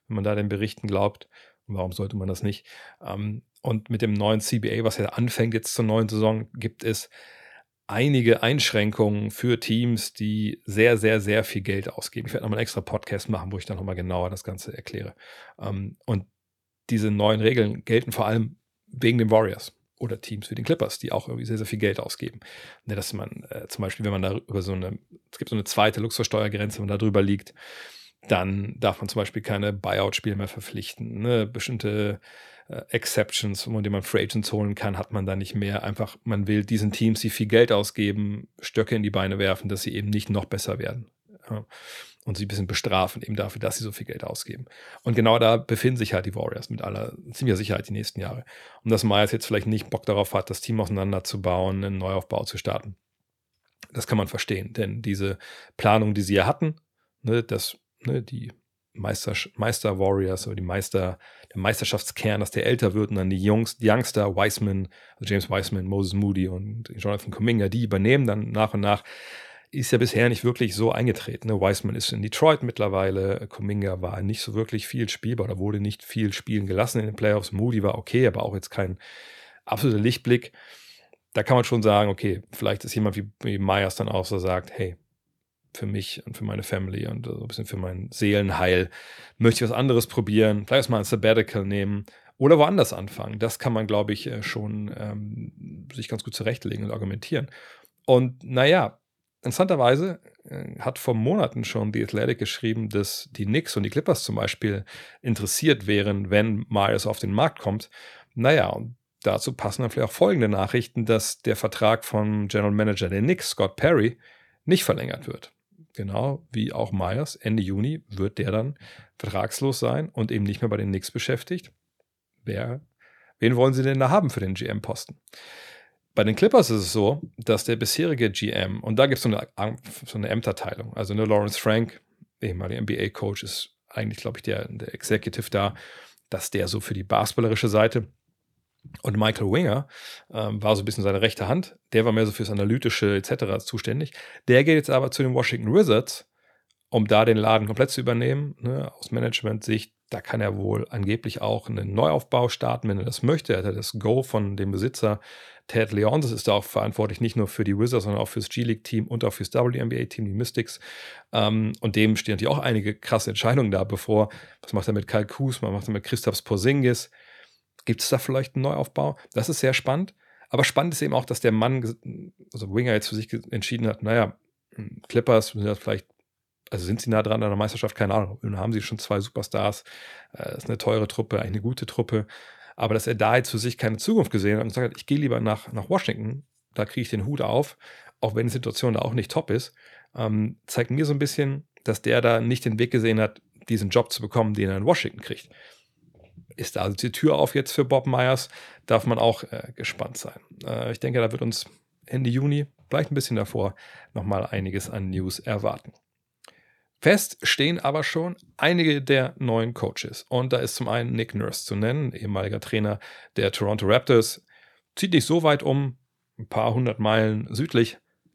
wenn man da den Berichten glaubt. Warum sollte man das nicht? Ähm, und mit dem neuen CBA, was ja anfängt, jetzt zur neuen Saison, gibt es. Einige Einschränkungen für Teams, die sehr, sehr, sehr viel Geld ausgeben. Ich werde nochmal einen extra Podcast machen, wo ich dann nochmal genauer das Ganze erkläre. Und diese neuen Regeln gelten vor allem wegen den Warriors oder Teams wie den Clippers, die auch irgendwie sehr, sehr viel Geld ausgeben. Dass man zum Beispiel, wenn man da über so eine, es gibt so eine zweite Luxussteuergrenze, wenn man da drüber liegt dann darf man zum Beispiel keine Buyout-Spiele mehr verpflichten. Ne? Bestimmte äh, Exceptions, von denen man Free Agents holen kann, hat man da nicht mehr. Einfach, man will diesen Teams, die viel Geld ausgeben, Stöcke in die Beine werfen, dass sie eben nicht noch besser werden. Ja? Und sie ein bisschen bestrafen, eben dafür, dass sie so viel Geld ausgeben. Und genau da befinden sich halt die Warriors mit aller ziemlicher Sicherheit die nächsten Jahre. Und dass Myers jetzt vielleicht nicht Bock darauf hat, das Team auseinanderzubauen, einen Neuaufbau zu starten, das kann man verstehen. Denn diese Planung, die sie ja hatten, ne, das die Meister-Warriors Meister oder die Meister, der Meisterschaftskern, dass der älter wird und dann die Jungs, die Youngster, Weisman, also James Wiseman, Moses Moody und Jonathan Kuminga, die übernehmen dann nach und nach, ist ja bisher nicht wirklich so eingetreten. Ne, Weisman ist in Detroit mittlerweile, Kuminga war nicht so wirklich viel spielbar, da wurde nicht viel spielen gelassen in den Playoffs, Moody war okay, aber auch jetzt kein absoluter Lichtblick. Da kann man schon sagen, okay, vielleicht ist jemand wie, wie Myers dann auch so sagt, hey, für mich und für meine Family und so ein bisschen für meinen Seelenheil. Möchte ich was anderes probieren, vielleicht mal ein Sabbatical nehmen oder woanders anfangen. Das kann man, glaube ich, schon ähm, sich ganz gut zurechtlegen und argumentieren. Und naja, interessanterweise äh, hat vor Monaten schon die Athletic geschrieben, dass die Knicks und die Clippers zum Beispiel interessiert wären, wenn Myers auf den Markt kommt. Naja, und dazu passen dann vielleicht auch folgende Nachrichten, dass der Vertrag von General Manager der Knicks, Scott Perry, nicht verlängert wird. Genau wie auch Myers, Ende Juni wird der dann vertragslos sein und eben nicht mehr bei den Knicks beschäftigt. Wer, wen wollen Sie denn da haben für den GM-Posten? Bei den Clippers ist es so, dass der bisherige GM, und da gibt so es eine, so eine Ämterteilung, also nur Lawrence Frank, ehemaliger NBA-Coach, ist eigentlich, glaube ich, der, der Executive da, dass der so für die basketballerische Seite. Und Michael Winger äh, war so ein bisschen seine rechte Hand. Der war mehr so fürs Analytische etc. zuständig. Der geht jetzt aber zu den Washington Wizards, um da den Laden komplett zu übernehmen. Ne? Aus Management-Sicht, da kann er wohl angeblich auch einen Neuaufbau starten, wenn er das möchte. Er hat das Go von dem Besitzer Ted Leons. Das ist da auch verantwortlich, nicht nur für die Wizards, sondern auch fürs G-League-Team und auch fürs WNBA-Team, die Mystics. Ähm, und dem stehen natürlich auch einige krasse Entscheidungen da bevor. Was macht er mit Kyle Kuhs? Was macht er mit Christophs Porzingis? Gibt es da vielleicht einen Neuaufbau? Das ist sehr spannend. Aber spannend ist eben auch, dass der Mann, also Winger jetzt für sich entschieden hat, naja, Clippers, sind das vielleicht, also sind sie nah dran an der Meisterschaft, keine Ahnung, und haben sie schon zwei Superstars, das ist eine teure Truppe, eine gute Truppe. Aber dass er da jetzt für sich keine Zukunft gesehen hat und gesagt hat, ich gehe lieber nach, nach Washington, da kriege ich den Hut auf, auch wenn die Situation da auch nicht top ist, ähm, zeigt mir so ein bisschen, dass der da nicht den Weg gesehen hat, diesen Job zu bekommen, den er in Washington kriegt. Ist also die Tür auf jetzt für Bob Myers? Darf man auch äh, gespannt sein. Äh, ich denke, da wird uns Ende Juni, vielleicht ein bisschen davor, nochmal einiges an News erwarten. Fest stehen aber schon einige der neuen Coaches. Und da ist zum einen Nick Nurse zu nennen, ehemaliger Trainer der Toronto Raptors, zieht nicht so weit um, ein paar hundert Meilen südlich.